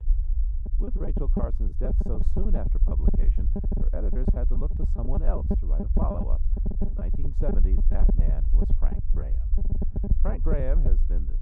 With Rachel Carson's death so soon after publication, her editors had to look to someone else to write a follow up, and in 1970, that man was Frank Graham. Frank Graham has been the